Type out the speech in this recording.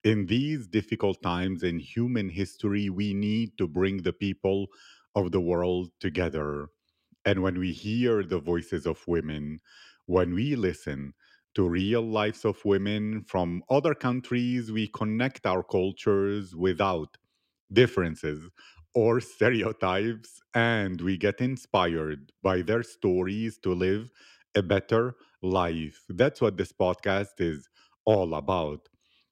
In these difficult times in human history, we need to bring the people of the world together. And when we hear the voices of women, when we listen to real lives of women from other countries, we connect our cultures without differences or stereotypes, and we get inspired by their stories to live a better life. That's what this podcast is all about.